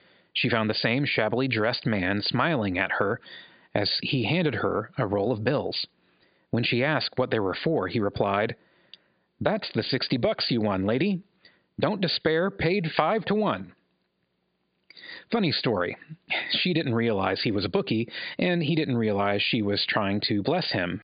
She found the same shabbily dressed man smiling at her as he handed her a roll of bills. When she asked what they were for, he replied, That's the 60 bucks you won, lady. Don't despair, paid five to one. Funny story. She didn't realize he was a bookie, and he didn't realize she was trying to bless him